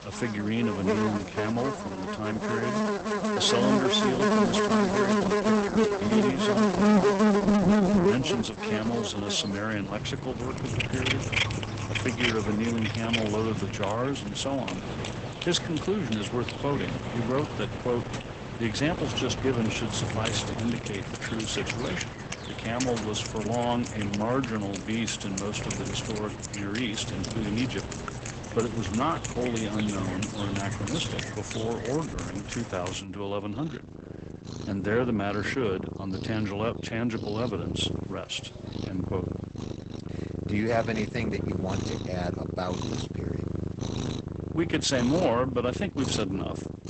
a figurine of a kneeling camel from the time period a cylinder seal from this time period with a picture of deities on a camel uh, mentions of camels in a sumerian lexical work of the period a figure of a kneeling camel loaded with jars and so on his conclusion is worth quoting he wrote that quote the examples just given should suffice to indicate the true situation the camel was for long a marginal beast in most of the historic near east including egypt but it was not wholly unknown or anachronistic before or during 2000 to 1100 and there the matter should on the tangible, tangible evidence rest End quote. Do you have anything that you want to add about this period? We could say more but i think we've said enough.